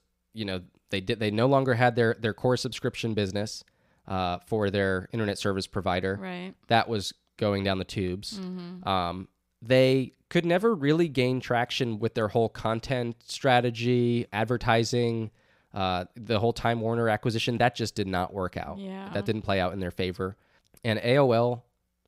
you know, they did. They no longer had their their core subscription business, uh, for their internet service provider. Right. That was going down the tubes. Mm-hmm. Um, they could never really gain traction with their whole content strategy, advertising, uh, the whole Time Warner acquisition. That just did not work out. Yeah. That didn't play out in their favor, and AOL